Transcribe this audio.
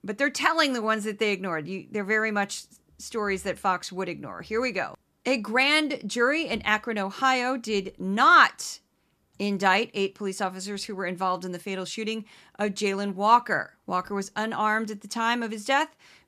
But they're telling the ones that they ignored. You, they're very much stories that Fox would ignore. Here we go. A grand jury in Akron, Ohio did not indict eight police officers who were involved in the fatal shooting of Jalen Walker. Walker was unarmed at the time of his death.